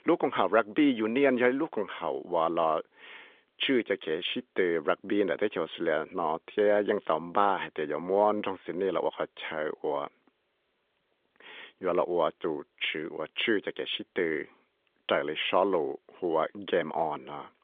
ลูกของเขารักบี้ยูเนียนยลูกของเขาวาลาชื่อจะเกิดิิรักบี้แต่ออสเตรเลียเนาะเทยังต่อบ้าให้เตะยมอนทรงสินีนล้วขาชวะยวลอวตารชื่อว่าชื่อจะเกชิตือรตเเลชอลลหัวเกมออนเ